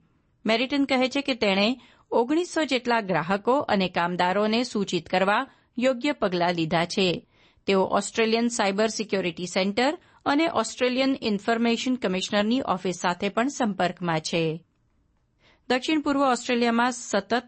મેરીટન કહે છે કે તેણે ઓગણીસો જેટલા ગ્રાહકો અને કામદારોને સૂચિત કરવા યોગ્ય પગલાં લીધા છે તેઓ ઓસ્ટ્રેલિયન સાયબર સિક્યોરિટી સેન્ટર અને ઓસ્ટ્રેલિયન ઇન્ફોર્મેશન કમિશનરની ઓફિસ સાથે પણ સંપર્કમાં છે દક્ષિણ પૂર્વ ઓસ્ટ્રેલિયામાં સતત